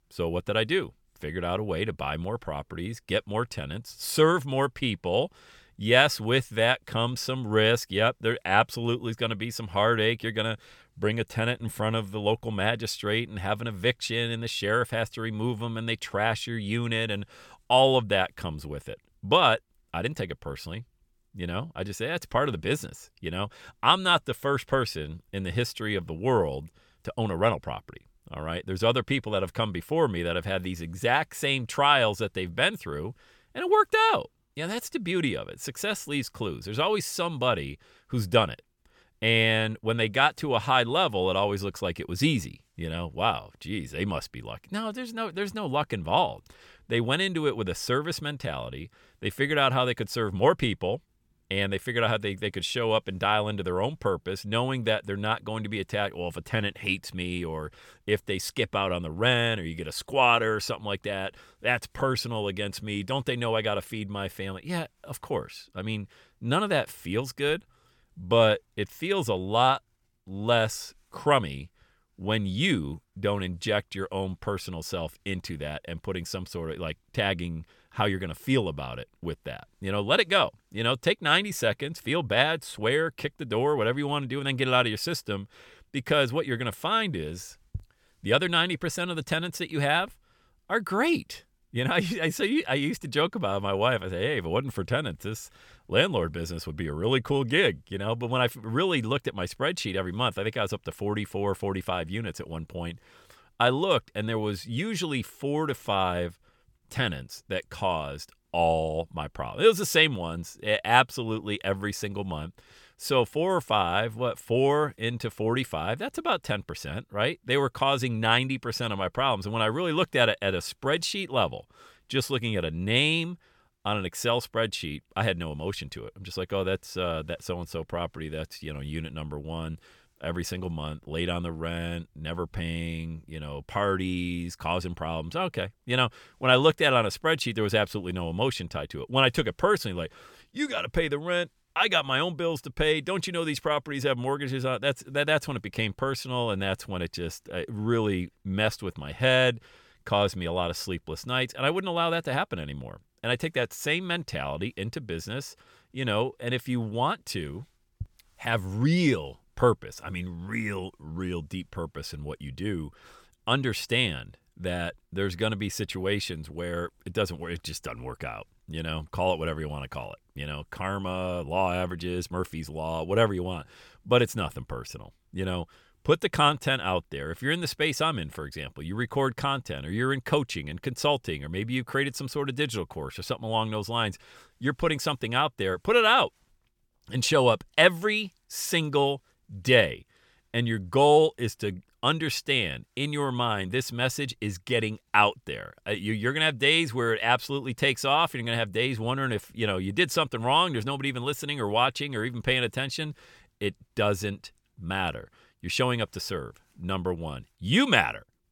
So what did I do? Figured out a way to buy more properties, get more tenants, serve more people. Yes, with that comes some risk. Yep, there absolutely is gonna be some heartache. You're gonna bring a tenant in front of the local magistrate and have an eviction and the sheriff has to remove them and they trash your unit and all of that comes with it. But I didn't take it personally, you know. I just say that's part of the business, you know. I'm not the first person in the history of the world to own a rental property. All right. There's other people that have come before me that have had these exact same trials that they've been through, and it worked out. Yeah, that's the beauty of it. Success leaves clues. There's always somebody who's done it. And when they got to a high level, it always looks like it was easy. You know, wow, geez, they must be lucky. No, there's no, there's no luck involved. They went into it with a service mentality, they figured out how they could serve more people. And they figured out how they, they could show up and dial into their own purpose, knowing that they're not going to be attacked. Well, if a tenant hates me, or if they skip out on the rent, or you get a squatter, or something like that, that's personal against me. Don't they know I got to feed my family? Yeah, of course. I mean, none of that feels good, but it feels a lot less crummy when you don't inject your own personal self into that and putting some sort of like tagging. How you're gonna feel about it with that, you know? Let it go. You know, take 90 seconds, feel bad, swear, kick the door, whatever you want to do, and then get it out of your system, because what you're gonna find is the other 90% of the tenants that you have are great. You know, I I, say I used to joke about my wife. I say, hey, if it wasn't for tenants, this landlord business would be a really cool gig. You know, but when I really looked at my spreadsheet every month, I think I was up to 44, 45 units at one point. I looked, and there was usually four to five tenants that caused all my problems. It was the same ones absolutely every single month. So four or five what 4 into 45, that's about 10%, right? They were causing 90% of my problems. And when I really looked at it at a spreadsheet level, just looking at a name on an Excel spreadsheet, I had no emotion to it. I'm just like, "Oh, that's uh that so and so property, that's, you know, unit number 1." Every single month, late on the rent, never paying, you know, parties, causing problems. Okay. You know, when I looked at it on a spreadsheet, there was absolutely no emotion tied to it. When I took it personally, like, you got to pay the rent. I got my own bills to pay. Don't you know these properties have mortgages on? That's, that, that's when it became personal. And that's when it just it really messed with my head, caused me a lot of sleepless nights. And I wouldn't allow that to happen anymore. And I take that same mentality into business, you know, and if you want to have real purpose i mean real real deep purpose in what you do understand that there's going to be situations where it doesn't work it just doesn't work out you know call it whatever you want to call it you know karma law averages murphy's law whatever you want but it's nothing personal you know put the content out there if you're in the space i'm in for example you record content or you're in coaching and consulting or maybe you created some sort of digital course or something along those lines you're putting something out there put it out and show up every single Day, and your goal is to understand in your mind this message is getting out there. Uh, you, you're going to have days where it absolutely takes off. You're going to have days wondering if you know you did something wrong. There's nobody even listening or watching or even paying attention. It doesn't matter. You're showing up to serve. Number one, you matter.